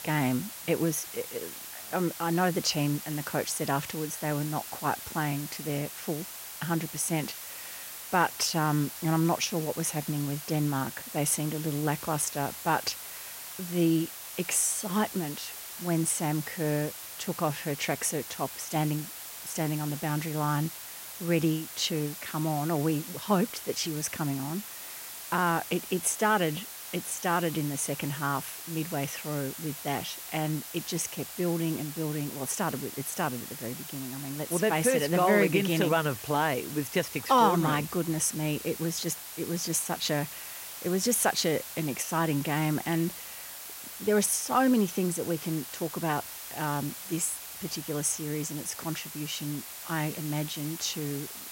game. It was... I know the team and the coach said afterwards they were not quite playing to their full 100%, but um, and I'm not sure what was happening with Denmark. They seemed a little lacklustre. But the excitement when Sam Kerr took off her tracksuit top, standing standing on the boundary line... Ready to come on, or we hoped that she was coming on. Uh, it it started. It started in the second half, midway through, with that, and it just kept building and building. Well, it started with it started at the very beginning. I mean, let's well, face it. At goal the very beginning, a run of play it was just. Extraordinary. Oh my goodness me! It was just. It was just such a. It was just such a, an exciting game, and there are so many things that we can talk about. um This. Particular series and its contribution, I imagine, to